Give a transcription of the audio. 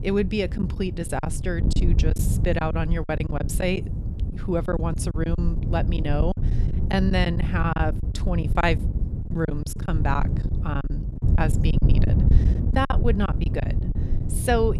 it would be a complete disaster to just spit out on your wedding website, whoever wants a room, let me know, and then have 25 rooms come back um, as being needed. That would not be good. So,